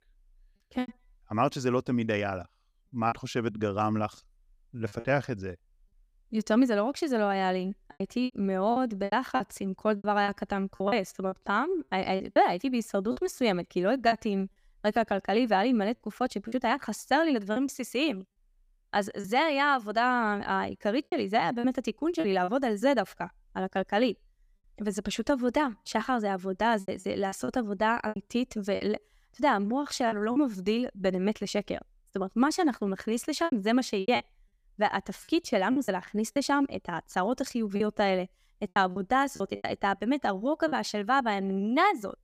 כן. אמרת שזה לא תמיד היה לך. מה את חושבת גרם לך לפתח את זה? יותר מזה, לא רק שזה לא היה לי, הייתי מאוד בלחץ אם כל דבר היה קטן קורה. זאת אומרת, פעם, אתה הי- יודע, הייתי בהישרדות מסוימת, כי לא הגעתי עם רקע כלכלי, והיה לי מלא תקופות שפשוט היה חסר לי לדברים בסיסיים. אז זה היה העבודה העיקרית שלי, זה היה באמת התיקון שלי, לעבוד על זה דווקא, על הכלכלית. וזה פשוט עבודה. שחר זה עבודה, זה, זה לעשות עבודה אמיתית, ואתה ול... יודע, המוח שלנו לא מבדיל בין אמת לשקר. זאת אומרת, מה שאנחנו נכניס לשם, זה מה שיהיה. והתפקיד שלנו זה להכניס לשם את ההצהרות החיוביות האלה, את העבודה הזאת, את, את, את ה, באמת הרוקע והשלווה והאמנה הזאת,